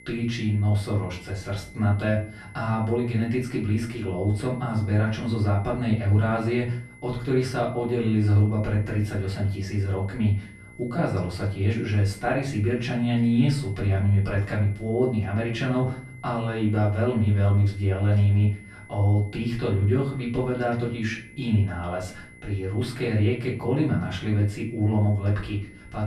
či nosorožce srstnaté a boli geneticky blízky lovcom a zberačom zo západnej Eurázie, od ktorých sa oddelili zhruba pred 38 tisíc rokmi. Ukázalo sa tiež, že starí Sibírčania nie sú priamými predkami pôvodných Američanov, ale iba veľmi, veľmi vzdialenými. O týchto ľuďoch vypovedá totiž iný nález. Pri ruskej rieke Kolima našli veci úlomok lebky.